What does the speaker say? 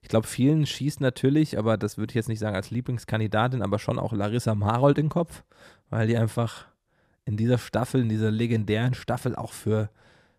ich glaube, vielen schießt natürlich, aber das würde ich jetzt nicht sagen, als Lieblingskandidatin, aber schon auch Larissa Marold im Kopf, weil die einfach in dieser Staffel, in dieser legendären Staffel auch für